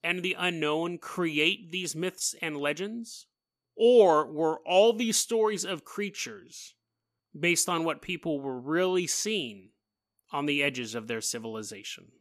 and the unknown create these myths and legends? Or were all these stories of creatures based on what people were really seeing on the edges of their civilization?